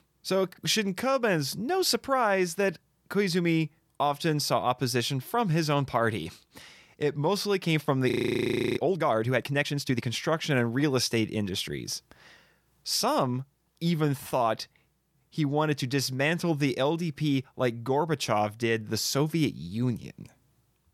So it shouldn't come as no surprise that Koizumi often saw opposition from his own party. It mostly came from the old guard who had connections to the construction and real estate industries. Some even thought. He wanted to dismantle the LDP like Gorbachev did the Soviet Union.